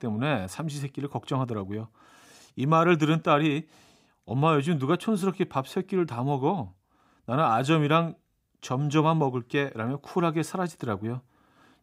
삼시세끼를 걱정하더라고요. 이 말을 들은 딸이 엄마 요즘 누가 촌스럽게 밥 세끼를 다 먹어, 나는 아점이랑 점점 만 먹을게 라며 쿨하게 사라지더라고요.